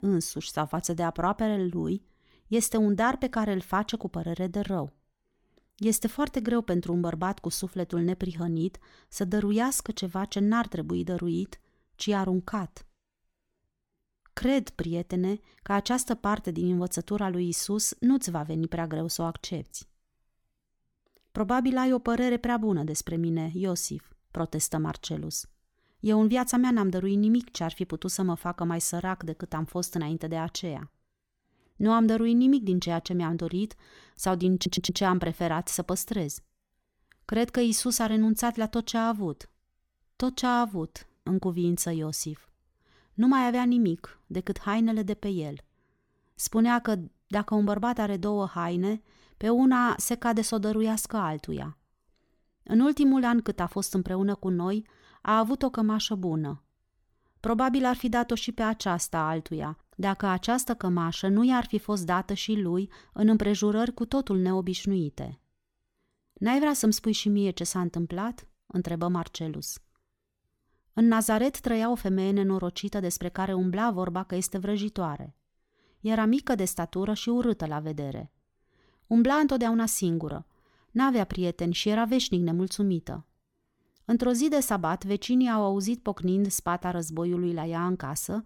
însuși sau față de aproapele lui este un dar pe care îl face cu părere de rău. Este foarte greu pentru un bărbat cu sufletul neprihănit să dăruiască ceva ce n-ar trebui dăruit, ci aruncat. Cred, prietene, că această parte din învățătura lui Isus nu ți va veni prea greu să o accepti. Probabil ai o părere prea bună despre mine, Iosif, protestă Marcelus. Eu în viața mea n-am dăruit nimic ce ar fi putut să mă facă mai sărac decât am fost înainte de aceea. Nu am dăruit nimic din ceea ce mi-am dorit sau din ce am preferat să păstrez. Cred că Isus a renunțat la tot ce a avut. Tot ce a avut, în cuvință Iosif. Nu mai avea nimic decât hainele de pe el. Spunea că dacă un bărbat are două haine, pe una se cade să o dăruiască altuia. În ultimul an cât a fost împreună cu noi, a avut o cămașă bună. Probabil ar fi dat și pe aceasta altuia, dacă această cămașă nu i-ar fi fost dată și lui, în împrejurări cu totul neobișnuite. N-ai vrea să-mi spui și mie ce s-a întâmplat? întrebă Marcelus. În Nazaret trăia o femeie nenorocită despre care umbla vorba că este vrăjitoare. Era mică de statură și urâtă la vedere. Umbla întotdeauna singură, n-avea prieteni și era veșnic nemulțumită. Într-o zi de sabat, vecinii au auzit pocnind spata războiului la ea în casă